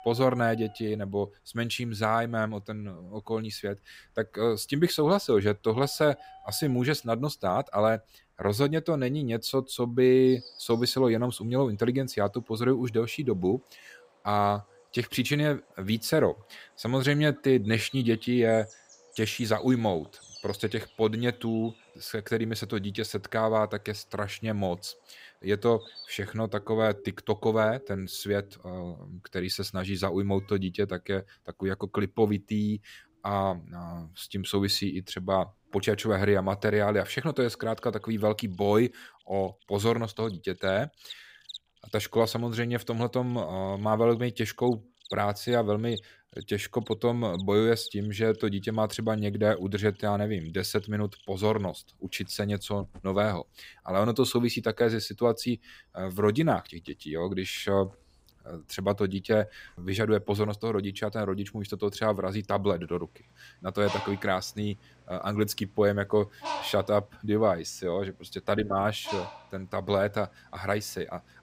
pozorné děti nebo s menším zájmem o ten okolní svět. Tak s tím bych souhlasil, že tohle se asi může snadno stát, ale rozhodně to není něco, co by souviselo jenom s umělou inteligencí. Já to pozoruju už delší dobu a těch příčin je vícero. Samozřejmě ty dnešní děti je těžší zaujmout. Prostě těch podnětů, se kterými se to dítě setkává, tak je strašně moc. Je to všechno takové tiktokové, ten svět, který se snaží zaujmout to dítě, tak je takový jako klipovitý, a s tím souvisí i třeba počáčové hry a materiály. A všechno to je zkrátka takový velký boj. O pozornost toho dítěte. A ta škola samozřejmě v tomhle má velmi těžkou. Práci a velmi těžko potom bojuje s tím, že to dítě má třeba někde udržet, já nevím, 10 minut pozornost, učit se něco nového. Ale ono to souvisí také se situací v rodinách těch dětí, jo? když třeba to dítě vyžaduje pozornost toho rodiče a ten rodič mu již to třeba vrazí tablet do ruky. Na to je takový krásný anglický pojem, jako shut up device, jo? že prostě tady máš ten tablet a, a hraj si a,